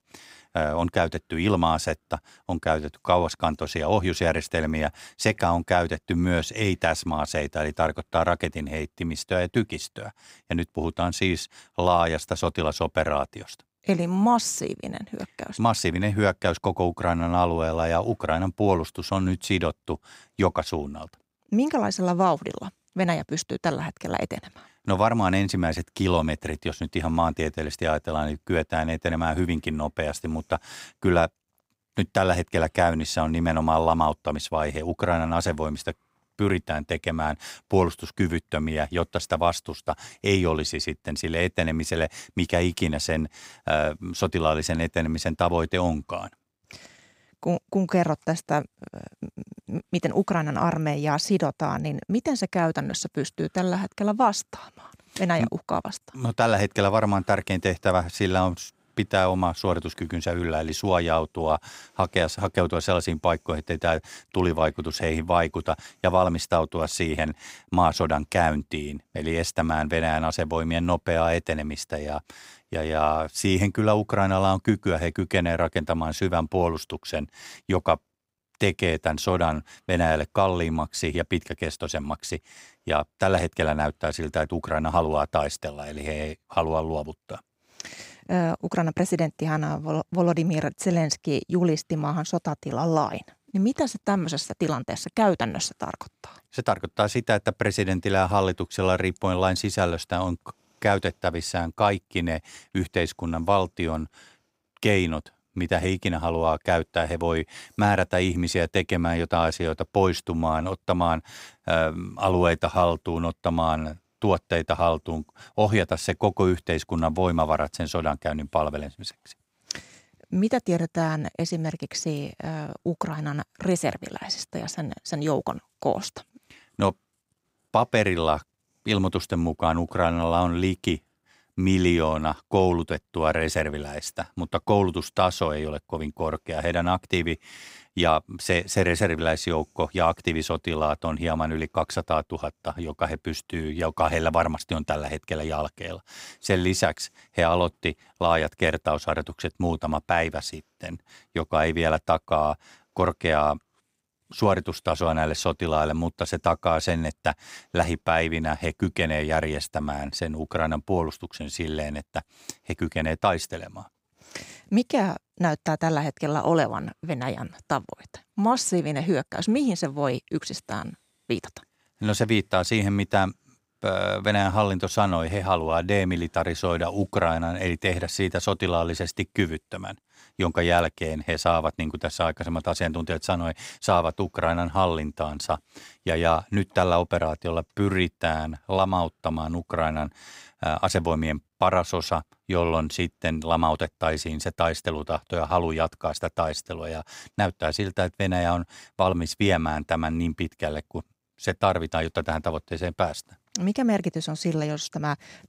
On käytetty ilma-asetta, on käytetty kauaskantoisia ohjusjärjestelmiä sekä on käytetty myös ei-täsmaaseita, eli tarkoittaa raketin heittimistöä ja tykistöä. Ja nyt puhutaan siis laajasta sotilasoperaatiosta. Eli massiivinen hyökkäys. Massiivinen hyökkäys koko Ukrainan alueella ja Ukrainan puolustus on nyt sidottu joka suunnalta. Minkälaisella vauhdilla Venäjä pystyy tällä hetkellä etenemään? No varmaan ensimmäiset kilometrit, jos nyt ihan maantieteellisesti ajatellaan, niin kyetään etenemään hyvinkin nopeasti, mutta kyllä nyt tällä hetkellä käynnissä on nimenomaan lamauttamisvaihe. Ukrainan asevoimista Pyritään tekemään puolustuskyvyttömiä, jotta sitä vastusta ei olisi sitten sille etenemiselle, mikä ikinä sen sotilaallisen etenemisen tavoite onkaan. Kun, kun kerrot tästä, miten Ukrainan armeijaa sidotaan, niin miten se käytännössä pystyy tällä hetkellä vastaamaan Venäjän uhkaa vastaan? No, no, tällä hetkellä varmaan tärkein tehtävä sillä on pitää oma suorituskykynsä yllä, eli suojautua, hakea, hakeutua sellaisiin paikkoihin, ettei tulivaikutus heihin vaikuta, ja valmistautua siihen maasodan käyntiin, eli estämään Venäjän asevoimien nopeaa etenemistä. Ja, ja, ja, siihen kyllä Ukrainalla on kykyä, he kykenevät rakentamaan syvän puolustuksen, joka tekee tämän sodan Venäjälle kalliimmaksi ja pitkäkestoisemmaksi. Ja tällä hetkellä näyttää siltä, että Ukraina haluaa taistella, eli he ei halua luovuttaa. Ukraina-presidenttihana Volodymyr Zelensky julisti maahan sotatilan lain. Niin mitä se tämmöisessä tilanteessa käytännössä tarkoittaa? Se tarkoittaa sitä, että presidentillä ja hallituksella riippuen lain sisällöstä on käytettävissään kaikki ne yhteiskunnan valtion keinot, mitä he ikinä haluaa käyttää. He voi määrätä ihmisiä tekemään jotain asioita, poistumaan, ottamaan alueita haltuun, ottamaan tuotteita haltuun, ohjata se koko yhteiskunnan voimavarat sen sodan käynnin palvelemiseksi. Mitä tiedetään esimerkiksi Ukrainan reserviläisistä ja sen, sen joukon koosta? No paperilla ilmoitusten mukaan Ukrainalla on liki miljoona koulutettua reserviläistä, mutta koulutustaso ei ole kovin korkea. Heidän aktiivi ja se, se reserviläisjoukko ja aktiivisotilaat on hieman yli 200 000, joka he pystyy ja joka heillä varmasti on tällä hetkellä jälkeen. Sen lisäksi he aloitti laajat kertausharjoitukset muutama päivä sitten, joka ei vielä takaa korkeaa Suoritustasoa näille sotilaille, mutta se takaa sen, että lähipäivinä he kykenevät järjestämään sen Ukrainan puolustuksen silleen, että he kykenevät taistelemaan. Mikä näyttää tällä hetkellä olevan Venäjän tavoite? Massiivinen hyökkäys. Mihin se voi yksistään viitata? No se viittaa siihen, mitä Venäjän hallinto sanoi. He haluavat demilitarisoida Ukrainan, eli tehdä siitä sotilaallisesti kyvyttömän jonka jälkeen he saavat, niin kuin tässä aikaisemmat asiantuntijat sanoivat, saavat Ukrainan hallintaansa. Ja, ja, nyt tällä operaatiolla pyritään lamauttamaan Ukrainan ä, asevoimien parasosa, jolloin sitten lamautettaisiin se taistelutahto ja halu jatkaa sitä taistelua. Ja näyttää siltä, että Venäjä on valmis viemään tämän niin pitkälle kuin se tarvitaan, jotta tähän tavoitteeseen päästään. Mikä merkitys on sillä, jos tämä